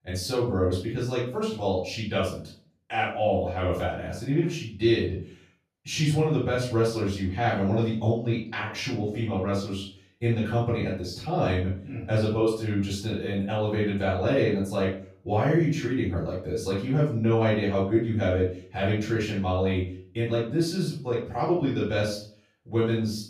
and so gross because like first of all she doesn't at all have a fat ass and even if she did she's one of the best wrestlers you have and one of the only actual female wrestlers in the company at this time mm-hmm. as opposed to just a, an elevated valet and it's like why are you treating her like this like you have no idea how good you have it having Trish and Molly in like this is like probably the best women's